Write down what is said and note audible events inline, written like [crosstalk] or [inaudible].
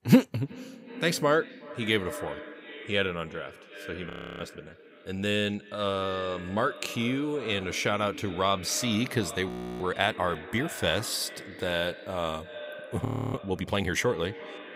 [laughs] Thanks, Mark. He gave it a four he had it on draft so he must have been there and then uh mark q and a shout out to rob c because they were at our beer fest that uh, we'll be playing here shortly